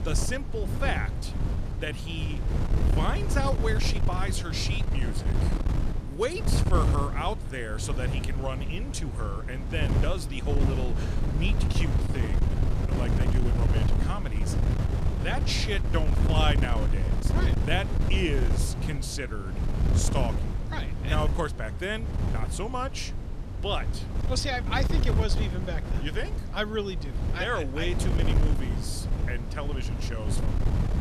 the simple fact that he finds out where she buys her sheet music waits for her out there so that he can run into her and then does the whole little meet cute thing. Like they do in romantic comedies, that shit don't fly nowadays. Right. That is considered stalking. Right. And now, of course, back then, not so much, but. Well, see, I, I think it was even back then. You think? I really do. There I, are I, way I, too many movies and television shows from